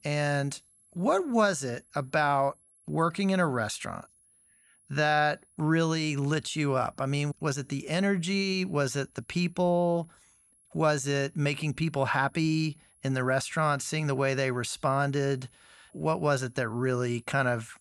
and what was it about? Working in a restaurant that really lit you up? I mean, was it the energy? Was it the people? Was it making people happy in the restaurant, seeing the way they responded? What was it that really kind of